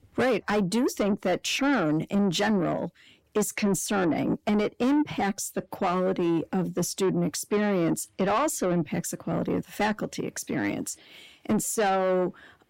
Right. I do think that churn in general is concerning and it impacts the quality of the student experience. It also impacts the quality of the faculty experience. And so